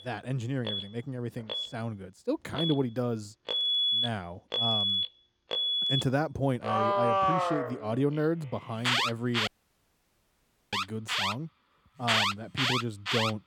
that engineering everything making everything sound good still kind of what he does now um and to that point I, I appreciate the audio nerds behind every like good song um, that people just don't